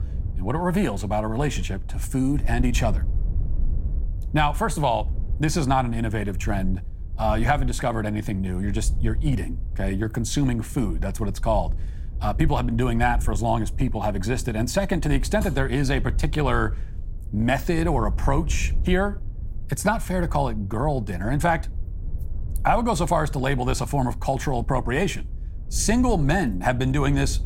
and what it reveals about a relationship to food and each other. Now, first of all, this is not an innovative trend. Uh, you haven't discovered anything new. You're just, you're eating, okay? You're consuming food. That's what it's called. Uh, people have been doing that for as long as people have existed. And second, to the extent that there is a particular method or approach here. It's not fair to call it girl dinner. In fact, I would go so far as to label this a form of cultural appropriation. Single men have been doing this